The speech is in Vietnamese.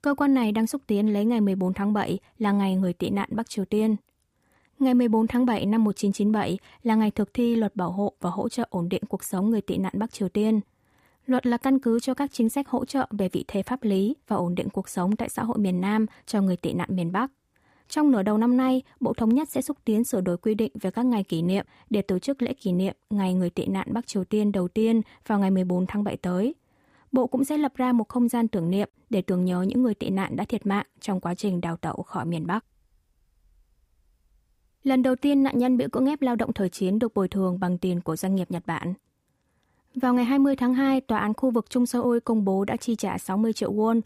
cơ quan này đang xúc tiến lấy ngày 14 tháng 7 là ngày người tị nạn Bắc Triều Tiên. Ngày 14 tháng 7 năm 1997 là ngày thực thi Luật Bảo hộ và Hỗ trợ ổn định cuộc sống người tị nạn Bắc Triều Tiên. Luật là căn cứ cho các chính sách hỗ trợ về vị thế pháp lý và ổn định cuộc sống tại xã hội miền Nam cho người tị nạn miền Bắc. Trong nửa đầu năm nay, Bộ thống nhất sẽ xúc tiến sửa đổi quy định về các ngày kỷ niệm để tổ chức lễ kỷ niệm ngày người tị nạn Bắc Triều Tiên đầu tiên vào ngày 14 tháng 7 tới. Bộ cũng sẽ lập ra một không gian tưởng niệm để tưởng nhớ những người tị nạn đã thiệt mạng trong quá trình đào tẩu khỏi miền Bắc. Lần đầu tiên nạn nhân bị cưỡng ép lao động thời chiến được bồi thường bằng tiền của doanh nghiệp Nhật Bản. Vào ngày 20 tháng 2, tòa án khu vực Trung Sơn Ôi công bố đã chi trả 60 triệu won,